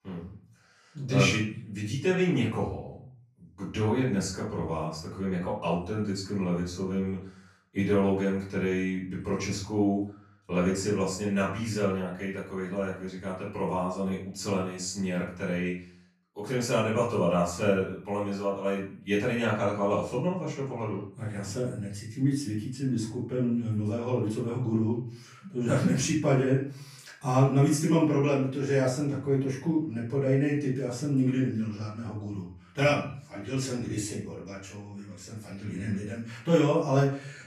Hmm. Když... A vidíte vy někoho, kdo je dneska pro vás takovým jako autentickým levicovým ideologem, který by pro českou levici vlastně nabízel nějaký takovýhle, jak vy říkáte, provázaný, ucelený směr, který, o kterém se dá debatovat, dá se polemizovat, ale je tady nějaká takováhle osobnost z vašeho pohledu? Tak já se necítím být světícím biskupem nového levicového guru, to v žádném případě. A navíc ty mám problém, protože já jsem takový trošku nepodajný typ, já jsem nikdy neměl žádného guru. Teda fandil jsem kdysi Gorbačovi, pak jsem fandil jiným lidem. To jo, ale